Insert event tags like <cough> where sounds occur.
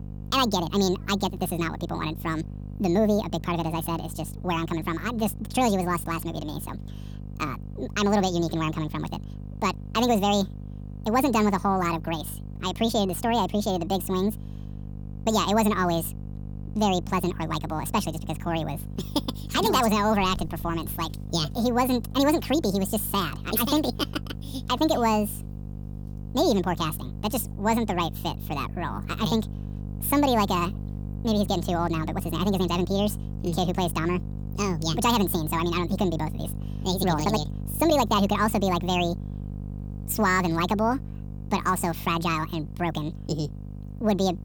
And I get it. I mean, I get that this is not what people wanted from the movie. A big part of it, as I said, is just where I'm coming from. i this trilogy was lost last movie to me, so uh, I'm a little bit unique in where I'm coming from with it, but. I think it was very. It wasn't done with a whole lot of grace. I appreciated the story. I appreciated the big swings. But yeah, it wasn't always very pleasant or likable, especially just because Corey was. <laughs> I think that watch. was an overacted performance. Like, yeah, he wasn't, and he wasn't creepy. He was just sad. I, exactly. I think, <laughs> I think it was. Maybe even poor casting. That just wasn't the right fit for that role. I, right. I think somebody like a, maybe he's getting too old now, but what's his name? I think his name's Evan Peters, hmm. the kid who plays Dahmer. Oh, yeah. Which I haven't seen, so I mean I don't he couldn't be both of these. Yeah, he's a good like, dude. Somebody like that who could also be like very Suave and likable, but also fragile and broken. Mm-hmm. Would be a